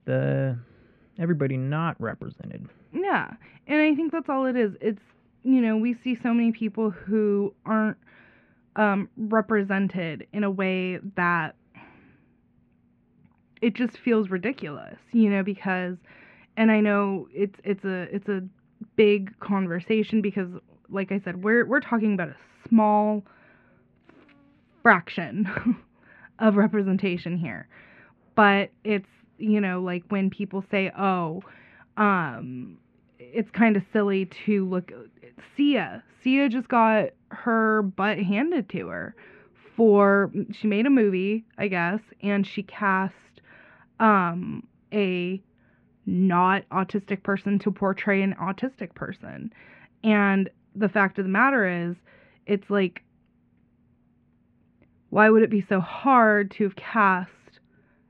uh, everybody not represented yeah and i think that's all it is it's you know we see so many people who aren't um, represented in a way that it just feels ridiculous you know because and i know it's it's a it's a big conversation because like i said we're we're talking about a small fraction of representation here. But it's, you know, like when people say, "Oh, um it's kind of silly to look at Sia, Sia just got her butt handed to her for she made a movie, I guess, and she cast um a not autistic person to portray an autistic person. And the fact of the matter is it's like why would it be so hard to have cast